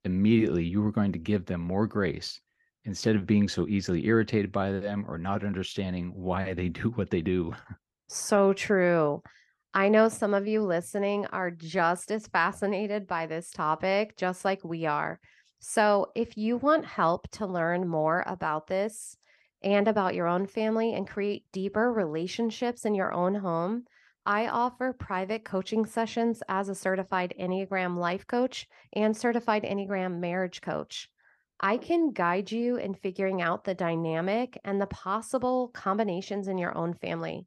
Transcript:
Immediately, you were going to give them more grace instead of being so easily irritated by them or not understanding why they do what they do. So true. I know some of you listening are just as fascinated by this topic, just like we are. So if you want help to learn more about this and about your own family and create deeper relationships in your own home, I offer private coaching sessions as a certified Enneagram life coach and certified Enneagram marriage coach. I can guide you in figuring out the dynamic and the possible combinations in your own family